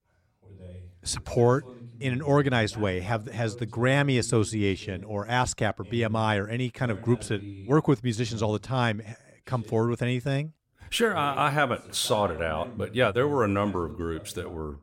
Support in an organized way? Have Has the Grammy Association or ASCAP or BMI or any kind of groups that work with musicians all the time come forward with anything? Sure. I, I haven't sought it out, but yeah, there were a number of groups that were